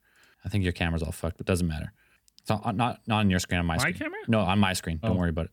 i think your camera's all fucked but doesn't matter it's not not, not on your screen on my, my screen camera? no on my screen oh. don't worry about